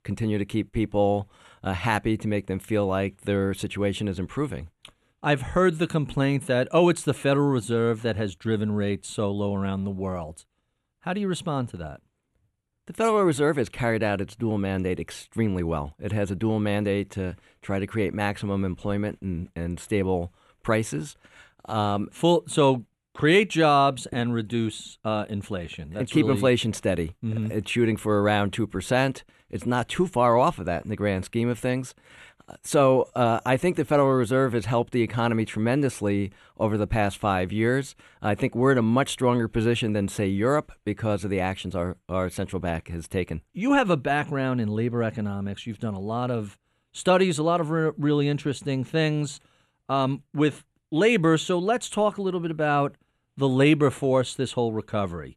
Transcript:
continue to keep people uh, happy, to make them feel like their situation is improving. I've heard the complaint that, oh, it's the Federal Reserve that has driven rates so low around the world. How do you respond to that? The Federal Reserve has carried out its dual mandate extremely well. It has a dual mandate to try to create maximum employment and, and stable prices. Um, Full, so create jobs and reduce uh, inflation. That's and keep really... inflation steady. Mm-hmm. It's shooting for around 2%. It's not too far off of that in the grand scheme of things. So, uh, I think the Federal Reserve has helped the economy tremendously over the past five years. I think we're in a much stronger position than, say, Europe because of the actions our, our central bank has taken. You have a background in labor economics. You've done a lot of studies, a lot of re- really interesting things um, with labor. So, let's talk a little bit about the labor force this whole recovery.